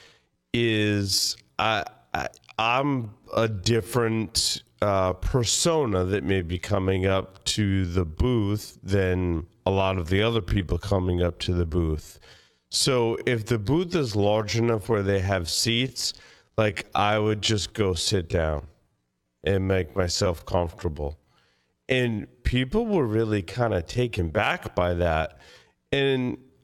is i, I I'm a different uh, persona that may be coming up to the booth than a lot of the other people coming up to the booth. So if the booth is large enough where they have seats, like I would just go sit down and make myself comfortable. And people were really kind of taken back by that. And